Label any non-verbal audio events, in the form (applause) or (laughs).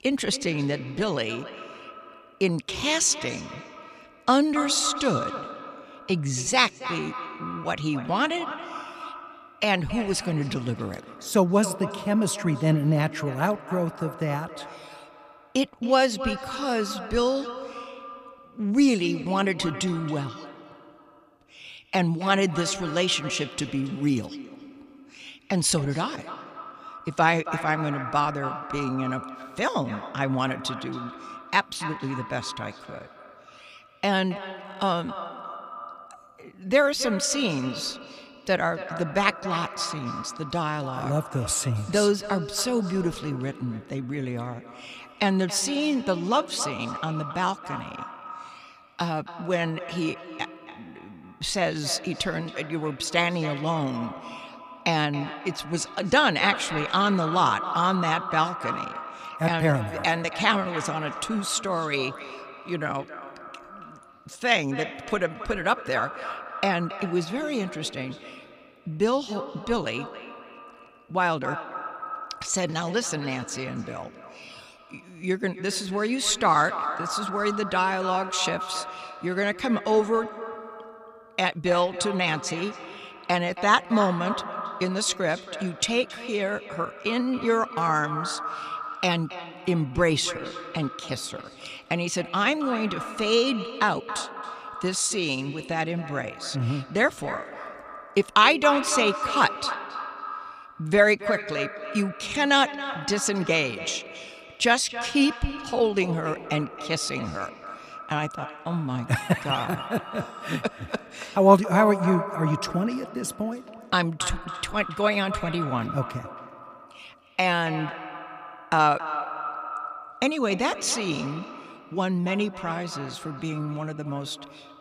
interesting that Billy, in casting, understood exactly what he wanted, and who was going to deliver it. So was the chemistry then a natural outgrowth of that? It was because Bill. Really wanted to do well, and wanted this relationship to be real, and so did I. If I if I'm going to bother being in a film, I wanted to do absolutely the best I could. And um, there are some scenes that are the backlot scenes, the dialogue. I love those scenes. Those are so beautifully written; they really are. And the scene, the love scene on the balcony. Uh, when he says he turned, you were standing alone, and it was done actually on the lot on that balcony, At and, Paramount. and the camera was on a two-story, you know, thing that put it put it up there, and it was very interesting. Bill Billy Wilder said, "Now listen, Nancy and Bill." you're going to, this is where you start this is where the dialogue shifts you're going to come over at bill to nancy and at that moment in the script you take her in your arms and embrace her and kiss her and he said i'm going to fade out this scene with that embrace mm-hmm. therefore if i don't say cut very quickly you cannot disengage just keep holding her and kissing her, and I thought, "Oh my god!" (laughs) how old? Are you, how are you? Are you twenty at this point? I'm t- tw- going on twenty one. Okay. And uh, anyway, that scene won many prizes for being one of the most